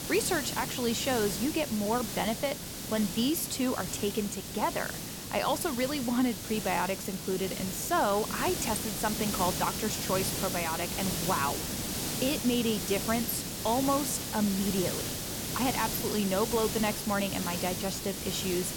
research actually shows you get more benefit. When these two are taken together, I also really wanted prebiotics included, and so I tested something called Doctor's Choice Probiotic, and wow, it made a difference almost immediately. I had absolutely no bloat the next morning, and my digestive issues